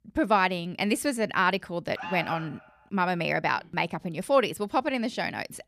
Providing, and this was an article that went on Mamma Mia about makeup in your 40s. We'll pop it in the show notes.